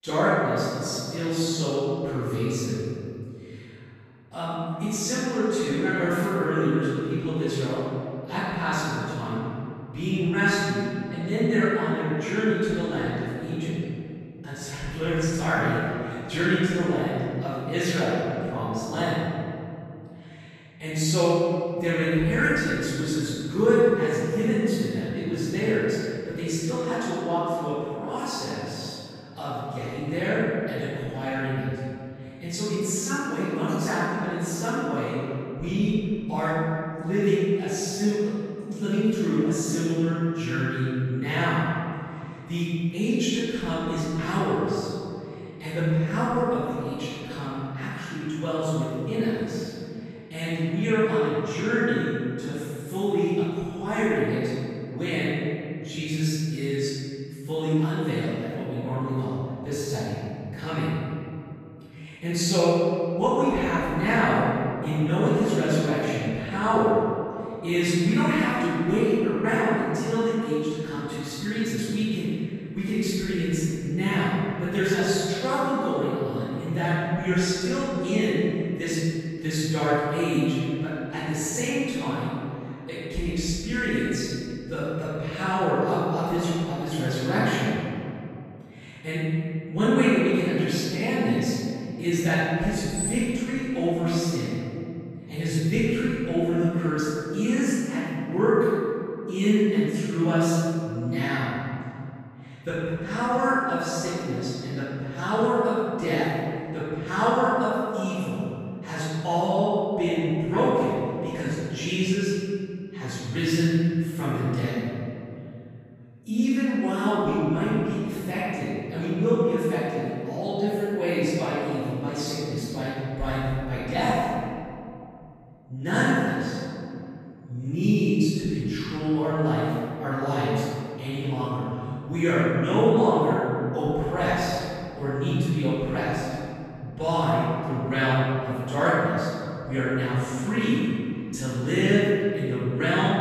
darkness is still so. Pervasive. Um, it's similar to, and I referred earlier to the people of Israel at Passover time being rescued, and then they're on their journey to the land of Egypt. Uh, sorry, sorry, journey to the land of Israel, the promised land. And so their inheritance was as good as given to them, it was theirs, but they still had to walk through a process of getting there and acquiring it. And so in some way, not exactly, but in some way, we are living a sim- living through a similar journey now. The age to come is ours and the power of the age to come actually dwells within us. And we are on a journey to fully acquiring it when Jesus is fully unveiled at what we normally call the second coming. And so what we have now in knowing his resurrection power is we don't have to wait around until the age to come to experience this. We can, we can experience it now. But there's a struggle going on in that we are still in this, this dark age, but at the same time, can experience the the power of, of, his, of his resurrection. And. One way that we can understand this is that his victory over sin and his victory over the curse is at work in and through us now. The power of sickness and the power of death, the power of evil has all been broken because Jesus has risen from the dead. Even while we might be affected and we will be affected in all different ways by evil, by sickness, by, by, the, by death. None of this needs to control our life, our lives any longer. We are no longer oppressed or need to be oppressed by the realm of darkness. We are now free to live in the realm